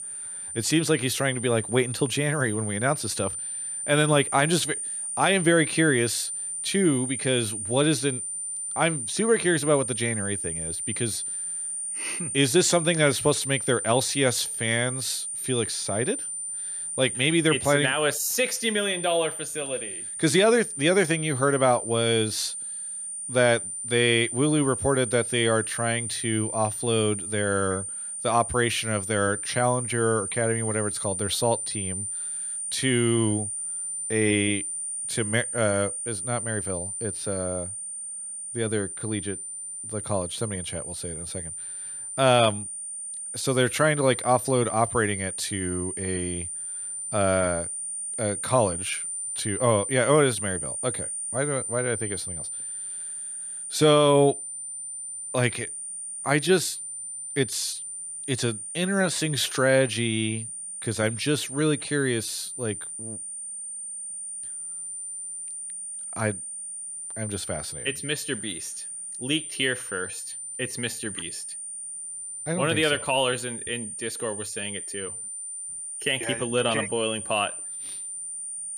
It seems like he's trying to be like, wait until January when we announce this stuff. And then, like, I'm just, I am very curious too because what is it? I'm super curious about what the January thing is because is this something that is supposed to make their LCS fans feel excited? Like maybe they're planning now a sixty million dollar facility. Because the other the other thing you heard about was that they Wulu reported that they are trying to offload their the operation of their Challenger Academy, whatever it's called, their Salt team to a to uh, is not Maryville. It's uh, the other collegiate, the college. Somebody in chat will say it in a second. Um, So they're trying to like offload operating it to a. Uh, uh, college to oh yeah oh it is Maryville okay why do I, why did I think was something else? So, like, I just it's it's an interesting strategy because I'm just really curious. Like, I I'm just fascinated. It's Mr. Beast leaked here first. It's Mr. Beast. I don't One of the other so. callers in, in Discord was saying it too. Can't keep yeah, a lid on kidding. a boiling pot.